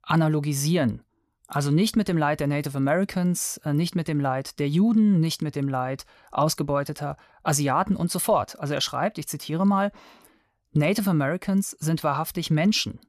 analogisieren. Also nicht mit dem Leid der Native Americans, nicht mit dem Leid der Juden, nicht mit dem Leid ausgebeuteter Asiaten und so fort. Also er schreibt, ich zitiere mal, Native Americans sind wahrhaftig Menschen.